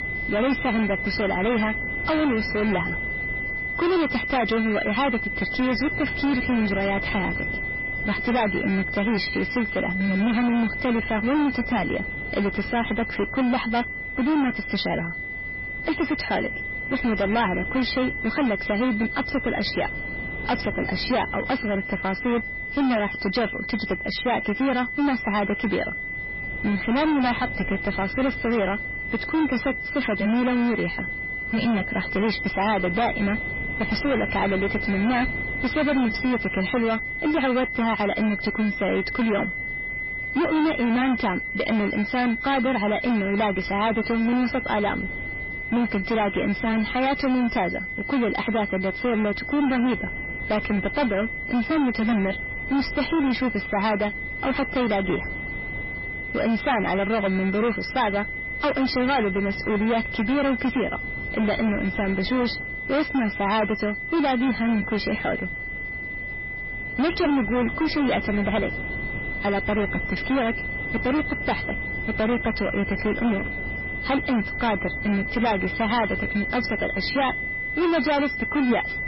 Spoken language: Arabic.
وليس عند الحصول عليها أو الوصول لها. كل اللي تحتاجه هو إعادة التركيز والتفكير في مجريات حياتك راح تلاقي إنك تعيش في سلسلة من النعم المختلفة والمتتالية اللي تصاحبك في كل لحظة بدون ما تستشعرها التفت حولك واحمد الله على كل شيء وخلك سعيد من أبسط الأشياء أبسط الأشياء أو أصغر التفاصيل هي اللي راح تجر وتجذب أشياء كثيرة ومع سعادة كبيرة من خلال ملاحظتك للتفاصيل الصغيرة بتكون كسبت صفة جميلة ومريحة أنك راح تعيش بسعادة دائمة وحصولك على اللي تتمناه بسبب نفسيتك الحلوة اللي عودتها على إنك تكون سعيد كل يوم. مؤمنة إيمان تام بأن الإنسان قادر على إنه يلاقي سعادته من وسط آلامه. ممكن تلاقي إنسان حياته ممتازة وكل الأحداث اللي تصير له تكون رهيبة، لكن بطبعه إنسان متذمر ومستحيل يشوف السعادة أو حتى يلاقيها. وإنسان على الرغم من ظروفه الصعبة أو انشغاله بمسؤوليات كبيرة وكثيرة، إلا إنه إنسان بشوش. ويصنع سعادته ويلاقيها من كل شيء حوله. نرجع نقول كل شيء يعتمد عليك، على طريقة تفكيرك، وطريقة بحثك، وطريقة رؤيتك للأمور. هل أنت قادر إنك تلاقي سعادتك من أبسط الأشياء، ولا جالس بكل يأس،